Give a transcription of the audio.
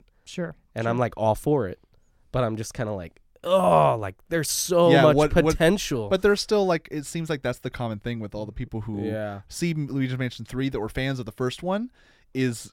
Sure. And sure. I'm like all for it, but I'm just kind of like. Oh, like there's so yeah, much what, potential. What, but there's still like it seems like that's the common thing with all the people who yeah. see Luigi's Mansion three that were fans of the first one, is